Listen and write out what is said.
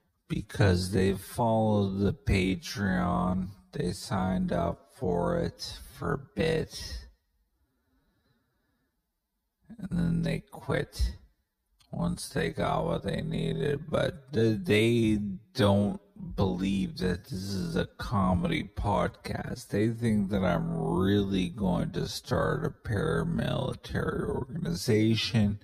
because they followed the Patreon. They signed up for it for a bit and then they quit once they got what they needed. But they don't believe that this is a comedy podcast. They think that I'm really going to start a paramilitary organization.